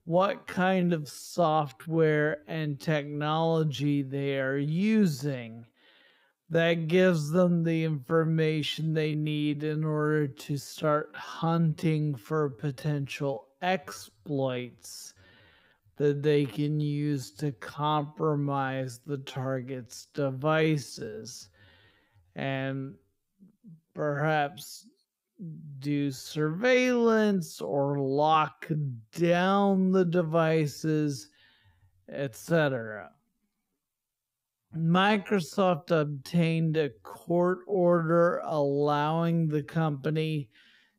what kind of software and technology they are using that gives them the information they need in order to start hunting for potential exploits that they can use to compromise the target's devices and perhaps do surveillance or lock down the devices, etc. Microsoft obtained a court order allowing the company